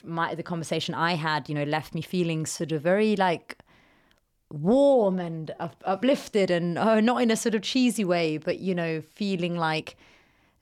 my, the conversation I had, you know, left me feeling sort of very like warm and up- uplifted and oh, not in a sort of cheesy way, but, you know, feeling like